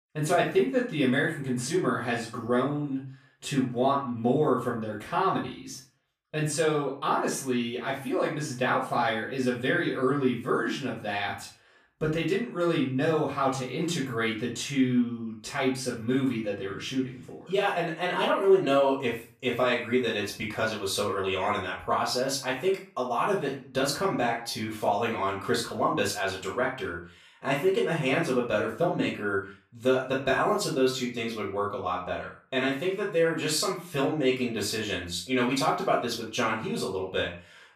And so I think that the American consumer has grown to want more from their comedies. And so, honestly, I feel like Mrs. Doubtfire is a very early version of that. But they didn't really know how to integrate the two types of movie that they were shooting for. Yeah, and, and I don't really know if if I agree that it's because it was so early on in that process. I think a lot of it does come back to falling on Chris Columbus as a director. I think in the hands of a better filmmaker, the, the balance of those two things would work a lot better. And I think that there are just some filmmaking decisions. You know, we talked about this with John Hughes a little bit,